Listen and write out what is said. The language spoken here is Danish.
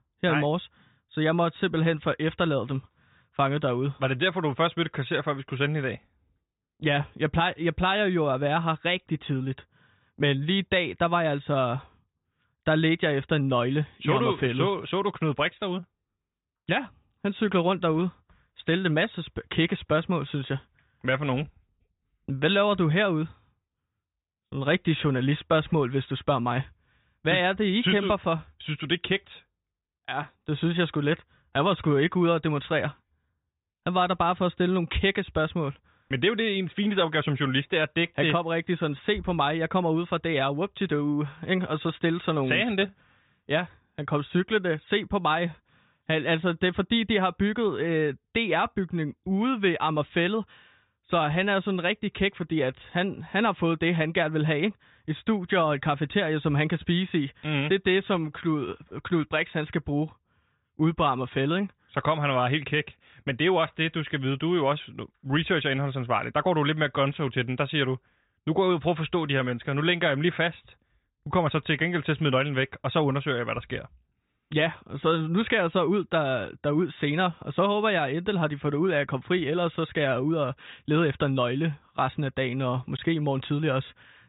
her Nej. i morges, så jeg måtte simpelthen få efterladet dem fanget derude. Var det derfor, du først mødte kaserier, før vi skulle sende dem i dag? Ja, jeg, plej... jeg plejer jo at være her rigtig tidligt. Men lige i dag, der var jeg altså, der ledte jeg efter en nøgle. Såg du, så, så du Knud Brix derude? Ja, han cyklede rundt derude. Stilte en masse sp- kikke spørgsmål, synes jeg. Hvad for nogen? Hvad laver du herude? En rigtig journalistspørgsmål hvis du spørger mig. Hvad du, er det, I synes kæmper du, for? Synes du, det er kægt? Ja, det synes jeg sgu lidt. Jeg var sgu ikke ude og demonstrere. han var der bare for at stille nogle kække spørgsmål. Men det er jo det, ens fineste opgave som journalist, det er at dække Han kommer kom det. rigtig sådan, se på mig, jeg kommer ud fra DR, whoop to do og så stille sådan nogle... Sagde han det? Ja, han kom det se på mig. altså, det er fordi, de har bygget uh, DR-bygning ude ved Ammerfældet, så han er sådan rigtig kæk, fordi at han, han har fået det, han gerne vil have, ikke? I studier og et kafeterie, som han kan spise i. Mm-hmm. Det er det, som Knud, Knud Brix, han skal bruge ude på Ammerfældet, så kom han og var helt kæk. Men det er jo også det, du skal vide. Du er jo også og indholdsansvarlig. Der går du lidt mere gunso til den. Der siger du, nu går jeg ud og prøver at forstå de her mennesker. Nu linker jeg dem lige fast. Nu kommer så til gengæld til at smide nøglen væk, og så undersøger jeg, hvad der sker. Ja, så altså, nu skal jeg så ud der, derud senere, og så håber jeg, at enten har de fået ud af at komme fri, eller så skal jeg ud og lede efter nøgle resten af dagen, og måske i morgen tidlig også.